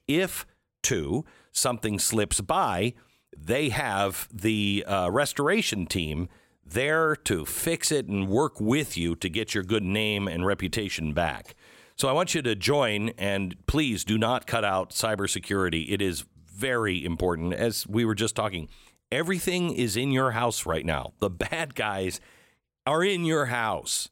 If two, something slips by, they have the uh, restoration team there to fix it and work with you to get your good name and reputation back. So I want you to join and please do not cut out cybersecurity. It is very important. As we were just talking, everything is in your house right now, the bad guys are in your house.